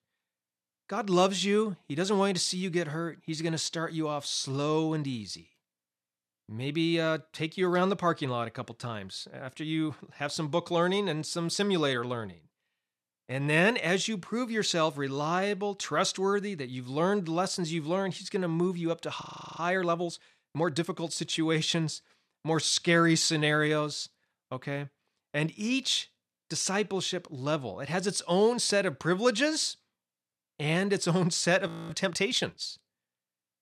God loves you. He doesn't want you to see you get hurt. He's going to start you off slow and easy. Maybe uh, take you around the parking lot a couple times after you have some book learning and some simulator learning. And then as you prove yourself reliable, trustworthy, that you've learned the lessons you've learned, He's going to move you up to higher levels, more difficult situations, more scary scenarios. okay? And each discipleship level, it has its own set of privileges. And its own set of temptations.